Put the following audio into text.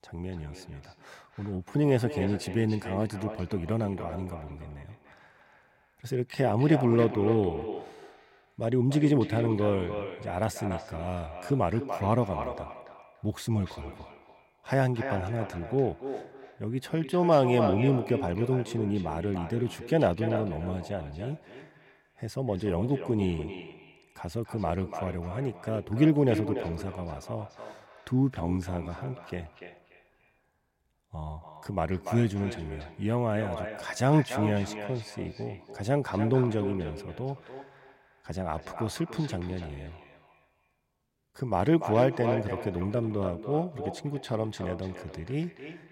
장면이었습니다. 오늘 오프닝에서 괜히 집에 있는 강아지들 벌떡 일어난 거 아닌가 모르겠네요. 그래서 이렇게 아무리 불러도 말이 움직이지 못하는 걸 이제 알았으니까 그 말을 구하러 갑니다. 목숨을 걸고 하얀 깃발 하나 들고 여기 철조망에 몸이 묶여 발버둥치는 이 말을 이대로 죽게 놔두는 건 너무하지 않니 해서 먼저 영국군이 가서 그 말을 구하려고 하니까 독일군에서도 병사가 와서 두 병사가 함께 어그 말을 구해 주는 장면. 이 영화의 아주 가장 중요한 시퀀스이고 가장 감동적이면서도 가장 아프고 슬픈 장면이에요. 그 말을 구할 때는 그렇게 농담도 하고 그렇게 친구처럼 지내던 그들이